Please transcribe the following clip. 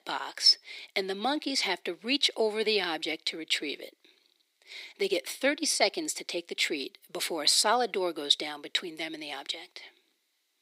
box, and the monkeys have to reach over the object to retrieve it. They get 30 seconds to take the treat before a solid door goes down between them and the object.